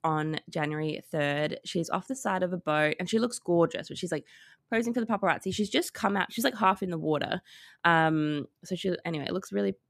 on january 3rd she's off the side of a boat and she looks gorgeous but she's like posing for the paparazzi she's just come out she's like half in the water um so she anyway it looks really